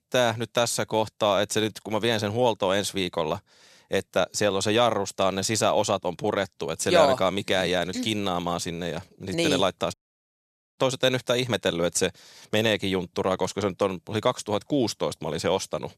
nyt tässä kohtaa, että se nyt kun mä vien sen huoltoon ensi viikolla, että siellä on se jarrustaan, ne sisäosat on purettu, että siellä Joo. ei mikä jää jäänyt mm. kinnaamaan sinne ja mm. sitten niin. ne laittaa sen toisaalta en yhtään ihmetellyt, että se meneekin juntturaa, koska se nyt on, oli 2016 mä olin se ostanut.